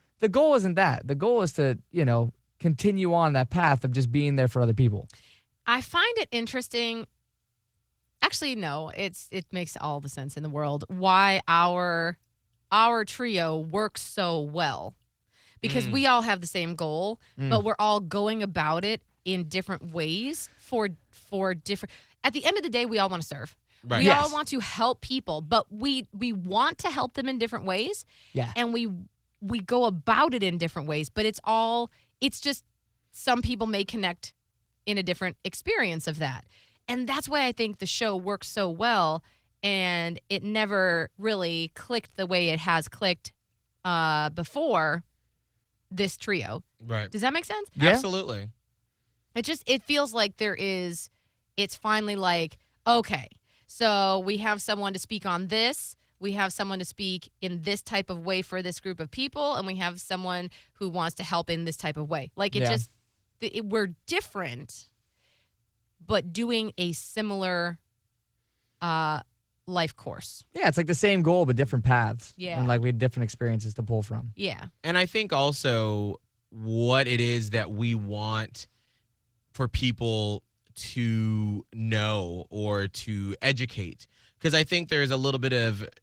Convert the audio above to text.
The goal isn't that. The goal is to, you know, continue on that path of just being there for other people. I find it interesting. Actually no, it's it makes all the sense in the world why our our trio works so well. Because mm. we all have the same goal, mm. but we're all going about it in different ways for for different At the end of the day we all want to serve. Right. We yes. all want to help people, but we, we want to help them in different ways, Yeah. and we we go about it in different ways. But it's all it's just some people may connect in a different experience of that, and that's why I think the show works so well, and it never really clicked the way it has clicked uh, before. This trio, right? Does that make sense? Yeah. Absolutely. It just it feels like there is. It's finally like okay. So, we have someone to speak on this. We have someone to speak in this type of way for this group of people. And we have someone who wants to help in this type of way. Like, it yeah. just, it, we're different, but doing a similar uh, life course. Yeah. It's like the same goal, but different paths. Yeah. And like, we had different experiences to pull from. Yeah. And I think also what it is that we want for people. To know or to educate, because I think there's a little bit of